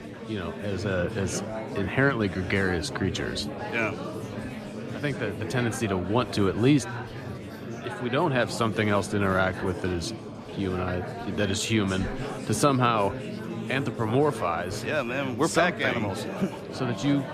You know, as a as inherently gregarious creatures. Yeah, I think that the tendency to want to at least, if we don't have something else to interact with that is human, that is human, to somehow anthropomorphize yeah man we're pack animals so that you